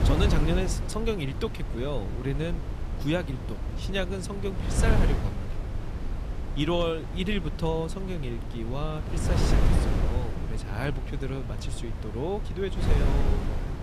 저는 작년에 성경 일독했고요. 올해는 구약 일독, 신약은 성경 필사 하려고 합니다. 1월 1일부터 성경 읽기와 필사 시작했어요. 올해 잘 목표대로 마칠 수 있도록 기도해주세요. 라고